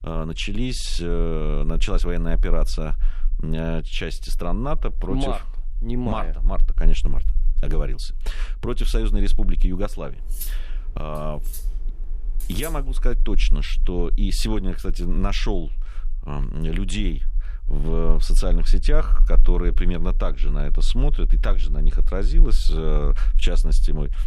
году началась военная операция части стран НАТО против... — Марта, не Марта. — Марта, конечно, Марта. Оговорился. Против Союзной Республики Югославии. Я могу сказать точно, что... И сегодня, кстати, нашел людей в социальных сетях, которые примерно так же на это смотрят и также на них отразилось. В частности, мой